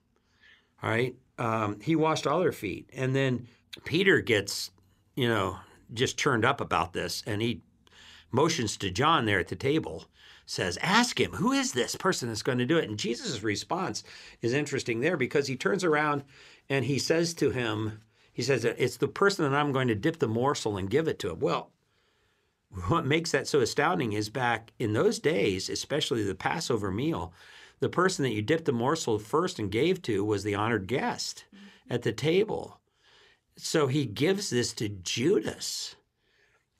All right? Um, he washed all their feet. And then Peter gets, you know, just turned up about this and he. Motions to John there at the table, says, Ask him, who is this person that's going to do it? And Jesus' response is interesting there because he turns around and he says to him, He says, It's the person that I'm going to dip the morsel and give it to him. Well, what makes that so astounding is back in those days, especially the Passover meal, the person that you dipped the morsel first and gave to was the honored guest at the table. So he gives this to Judas.